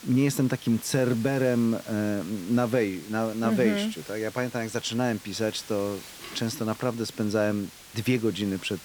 Nie jestem takim cerberem na, wej- na, na mhm. wejściu. Tak? Ja pamiętam, jak zaczynałem pisać, to często naprawdę spędzałem dwie godziny